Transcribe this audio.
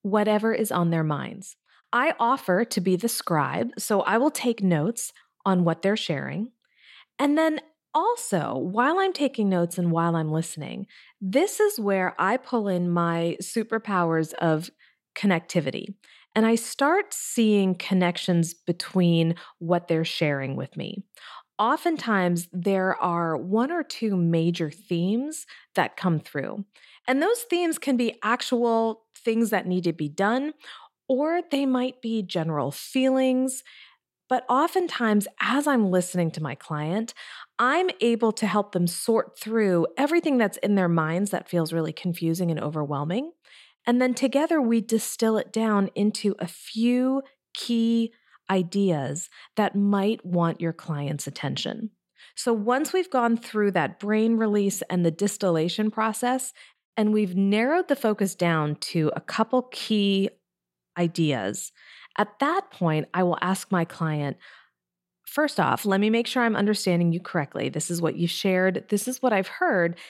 whatever is on their minds. I offer to be the scribe, so I will take notes on what they're sharing and then. Also, while I'm taking notes and while I'm listening, this is where I pull in my superpowers of connectivity and I start seeing connections between what they're sharing with me. Oftentimes, there are one or two major themes that come through, and those themes can be actual things that need to be done or they might be general feelings. But oftentimes, as I'm listening to my client, I'm able to help them sort through everything that's in their minds that feels really confusing and overwhelming. And then together we distill it down into a few key ideas that might want your client's attention. So once we've gone through that brain release and the distillation process, and we've narrowed the focus down to a couple key ideas, at that point, I will ask my client, First off, let me make sure I'm understanding you correctly. This is what you shared. This is what I've heard.